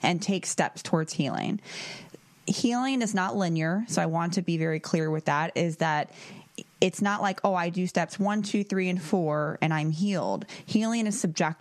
and take steps towards healing. Healing is not linear, so I want to be very clear with that is that it's not like oh i do steps one two three and four and i'm healed healing is